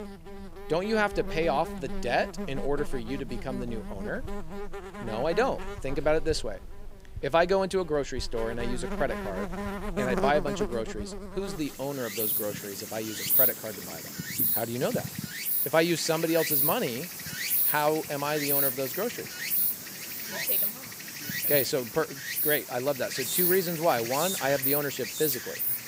Don't you have to pay off the debt in order for you to become the new owner? No, I don't. Think about it this way If I go into a grocery store and I use a credit card and I buy a bunch of groceries, who's the owner of those groceries if I use a credit card to buy them? How do you know that? If I use somebody else's money, how am I the owner of those groceries? you probably. take them home. okay, so per, great. I love that. So two reasons why. One, I have the ownership physically,